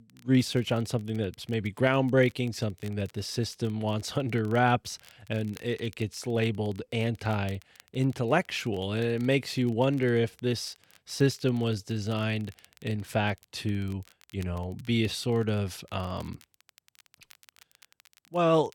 research on something that's maybe groundbreaking something that the system wants under wraps and it, it gets labeled anti-intellectual and it makes you wonder if this system was designed in fact to you know be a sort of um well